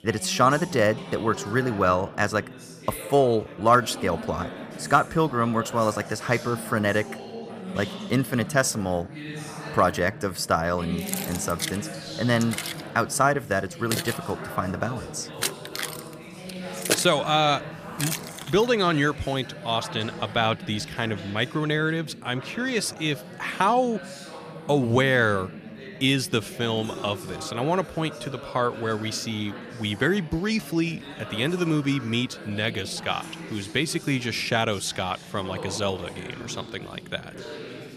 that it's Shaun of the Dead that works really well as like a full large scale plot. Scott Pilgrim works well as like this hyper frenetic, like infinitesimal project of style and and substance. And then outside of that, it's really difficult to find the balance. So, uh, m- building on your point, Austin, about these kind of micro narratives, I'm curious if how Aware oh, is the film of this, and I want to point to the part where we see we very briefly at the end of the movie meet Negus Scott, who is basically just Shadow Scott from like a Zelda game or something like that.